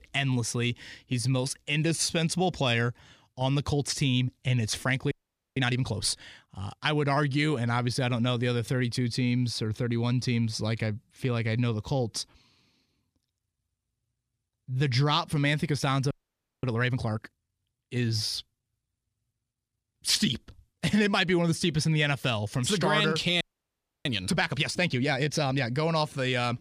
endlessly. He's the most indispensable player on the Colts team, and it's frankly not even close. Uh, I would argue, and obviously I don't know the other thirty-two teams or thirty-one teams like I feel like I know the Colts. The drop from Anthony Cassanto to LaRaven Clark is steep. And it might be one of the steepest in the NFL from St. Grand Canyon. To backup, yes, thank you. Yeah. It's um, yeah, going off the uh,